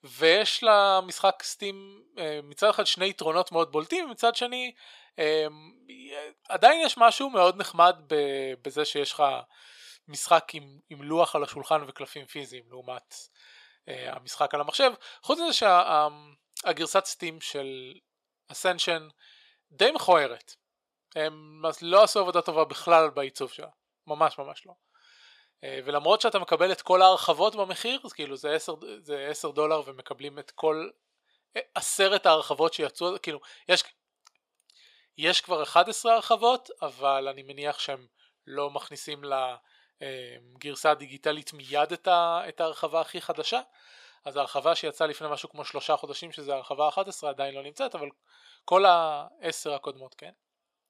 ויש למשחק סטים מצד אחד שני יתרונות מאוד בולטים ומצד שני עדיין יש משהו מאוד נחמד בזה שיש לך משחק עם, עם לוח על השולחן וקלפים פיזיים לעומת mm-hmm. המשחק על המחשב חוץ מזה שהגרסת סטים של אסנשן די מכוערת הם לא עשו עבודה טובה בכלל בעיצוב שלה ממש ממש לא Uh, ולמרות שאתה מקבל את כל ההרחבות במחיר, אז כאילו זה 10, זה 10 דולר ומקבלים את כל עשרת ההרחבות שיצאו, כאילו יש... יש כבר 11 הרחבות, אבל אני מניח שהם לא מכניסים לגרסה הדיגיטלית מיד את, ה... את ההרחבה הכי חדשה, אז ההרחבה שיצאה לפני משהו כמו שלושה חודשים, שזה הרחבה 11, עדיין לא נמצאת, אבל כל העשר הקודמות, כן.